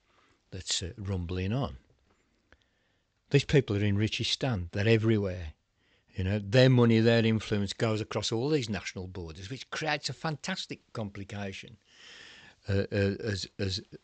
that's uh, rumbling on. These people are in Richie's stand, they're everywhere. You know, their money, their influence goes across all these national borders, which creates a fantastic complication uh, uh, as as